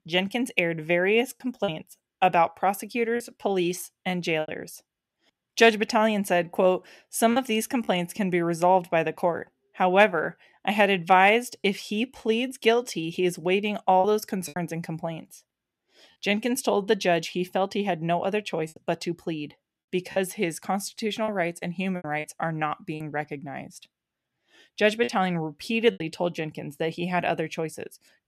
Jenkins aired various complaints about prosecutors, police, and jailers. Judge Battalion said, quote, Some of these complaints can be resolved by the court. However, I had advised if he pleads guilty, he is waiving all those concerns and complaints. Jenkins told the judge he felt he had no other choice but to plead because his constitutional rights and human rights are not being recognized. Judge Battalion repeatedly told Jenkins that he had other choices